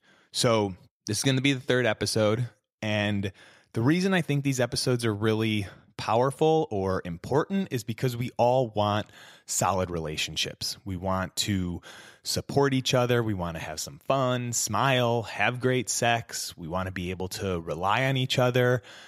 So, this is going to be the third episode. And the reason I think these episodes are really powerful or important is because we all want solid relationships. We want to support each other, we want to have some fun, smile, have great sex, we want to be able to rely on each other.